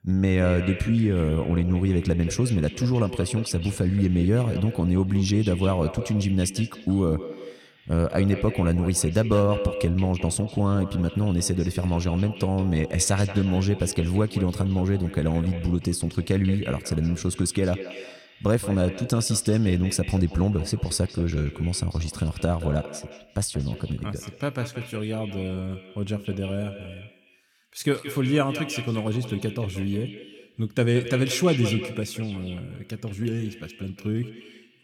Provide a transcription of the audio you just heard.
Mais euh, depuis, euh, on les nourrit avec la même chose, mais elle a toujours l'impression que sa bouffe à lui est meilleure. Et donc, on est obligé d'avoir euh, toute une gymnastique où, euh, euh, à une époque, on la nourrissait d'abord pour qu'elle mange dans son coin. Et puis maintenant, on essaie de les faire manger en même temps. Mais elle s'arrête de manger parce qu'elle voit qu'il est en train de manger. Donc, elle a envie de boulotter son truc à lui, alors que c'est la même chose que ce qu'elle a. Bref, on a tout un système. Et donc, ça prend des plombes. C'est pour ça que je commence à enregistrer en retard. Voilà, c'est passionnant comme anecdote. Ah, c'est pas parce que tu regardes euh, Roger Federer. Et... Parce qu'il faut le dire, un truc, c'est qu'on enregistre le 14 juillet. Donc, tu avais le choix des occupations. Le euh, 14 juillet, il se passe plein de trucs.